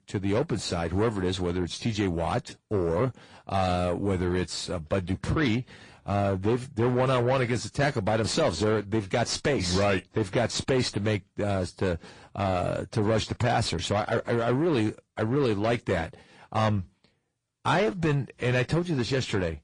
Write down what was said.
to the open side whoever it is whether it's T J Watt or uh, whether it's uh, Bud Dupree, uh, they've they're one on one against the tackle by themselves. They're they've got space, right? They've got space to make uh, to uh, to rush the passer. So I I, I really I really like that. Um, I have been, and I told you this yesterday.